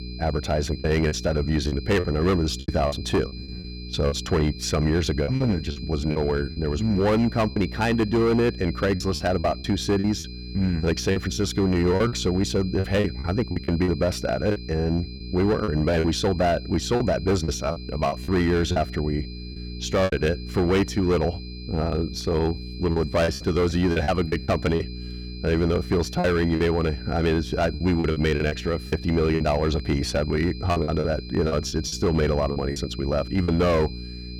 advertising thing instead of using the paper? And I remember this was 2002. Mm-hmm so it's 20 some years ago and mm. it just was nowhere and there was mm. one company kind of doing it and craigslist had about two cities mm. like san francisco and new york so we said if hey i think we can be the best at it and we were and man, we sold that we sold that business about 3 years after we started it for way too little uh, so little advice to those of you that have a good company even though it feels tiring, you may want to. I mean, it's, I, we would have made an extra fifty million dollars a piece had we hung on to that. You know, it's it's still made a lot of money since we left, even though